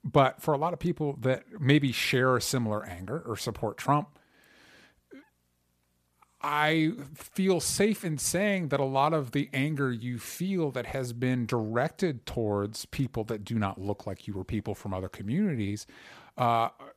but for a lot of people that maybe share a similar anger or support Trump, I feel safe in saying that a lot of the anger you feel that has been directed towards people that do not look like you or people from other communities uh,